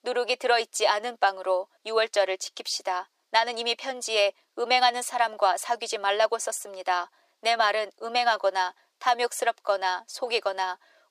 누룩이 들어있지 않은 빵으로 6월절을 지킵시다. 나는 이미 편지에 음행하는 사람과 사귀지 말라고 썼습니다. 내 말은 음행하거나 탐욕스럽거나 속이거나